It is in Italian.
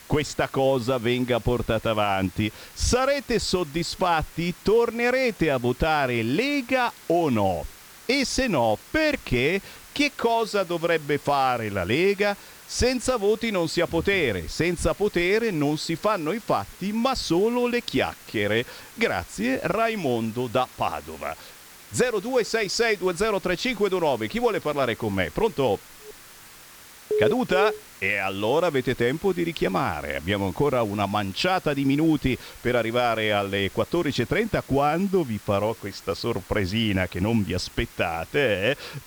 questa cosa venga portata avanti sarete soddisfatti tornerete a votare Lega o no e se no, perché? Che cosa dovrebbe fare la Lega? Senza voti non si ha potere, senza potere non si fanno i fatti, ma solo le chiacchiere. Grazie Raimondo da Padova. 0266203529, chi vuole parlare con me? Pronto? Caduta? e allora avete tempo di richiamare abbiamo ancora una manciata di minuti per arrivare alle 14.30 quando vi farò questa sorpresina che non vi aspettate eh?